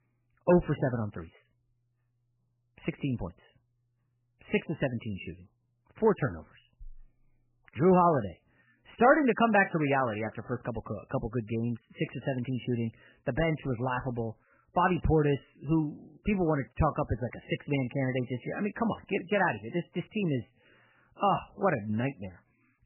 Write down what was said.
for 7 on threes, 16 points, 6 of 17 shooting, 4 turnovers. Drew Holiday starting to come back to reality after the first couple, couple good games, 6 of 17 shooting. The bench was laughable. Bobby Portis, who people want to talk up as like a six-man candidate this year. I mean, come on, get get out of here. This this team is oh, what a nightmare.